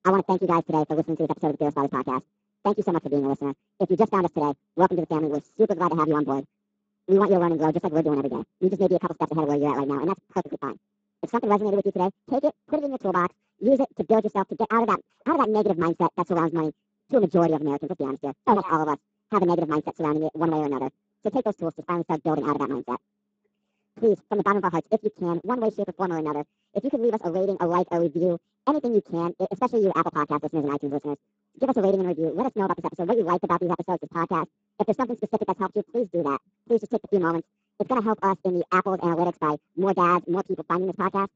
I want to thank you guys today for listening to this episode of the Fearless Fathers podcast. Thank you so much for being a listener. If you just found us today, welcome to the family. We're super glad to have you on board. We want you to learn and grow just like we're doing every day. We just may be a couple steps ahead of where you're at right now, and that's perfectly fine. If something resonated with you today, take it, put it in your toolbox use it to build yourself to get out of that out of that negative mindset that surrounds money to a majority of Americans let's be honest here oh, almost yeah. all of us have a negative mindset surrounding it one way or another so take those tools to finally start building out of that mindset please from the bottom of our hearts if you can one way shape or form or another if you could leave us a rating a like a review anything you can especially you apple podcast listeners and itunes listeners give us a rating and review let us know about this episode what you liked about these episodes this podcast if there's something specific that's helped you please do that please just take the few moments it's going to help us in the apple's analytics by more dads more people finding this podcast